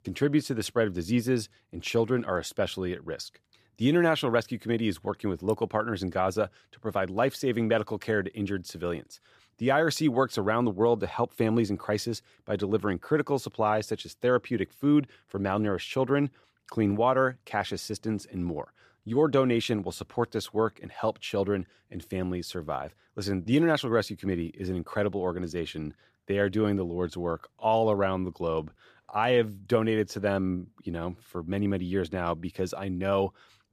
contributes to the spread of diseases, and children are especially at risk. The International Rescue Committee is working with local partners in Gaza to provide life-saving medical care to injured civilians. The IRC works around the world to help families in crisis by delivering critical supplies such as therapeutic food for malnourished children, clean water, cash assistance, and more. Your donation will support this work and help children and families survive. Listen, the International Rescue Committee is an incredible organization. They are doing the Lord's work all around the globe. I have donated to them, you know, for many many years now because I know